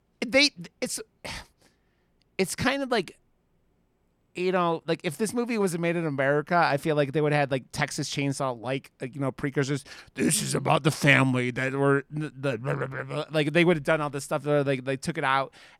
eat, they, it's, it's kind of like, you know, like if this movie wasn't made in America, I feel like they would have had like Texas Chainsaw like you know precursors. This is about the family that were the like they would have done all this stuff. They like they took it out